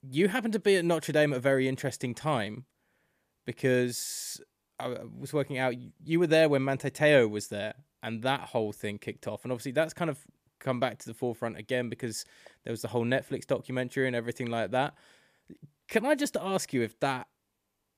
you happened to be at Notre Dame at a very interesting time because I was working out. You were there when Manteteo was there, and that whole thing kicked off. And obviously, that's kind of come back to the forefront again because there was the whole Netflix documentary and everything like that. Can I just ask you if that